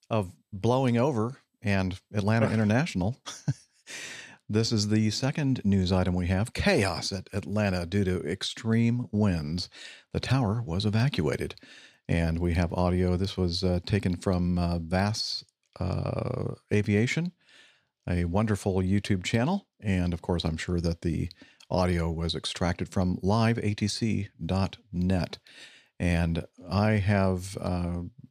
of blowing over and Atlanta International, this is the second news item we have chaos at Atlanta due to extreme winds. The tower was evacuated. And we have audio. This was uh, taken from uh, VAS uh, Aviation, a wonderful YouTube channel. And of course, I'm sure that the audio was extracted from liveatc.net. And I have uh,